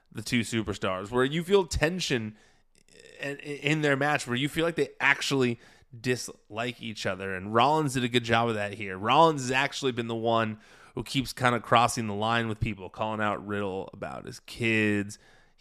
the two superstars, where you feel tension in their match, where you feel like they actually dislike each other and Rollins did a good job of that here. Rollins has actually been the one who keeps kind of crossing the line with people, calling out Riddle about his kids,